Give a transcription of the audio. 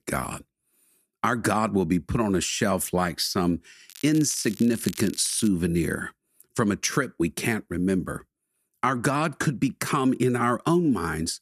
God. Our God will be put on a shelf like some. Insignificant souvenir from a trip we can't remember. Our God could become, in our own minds,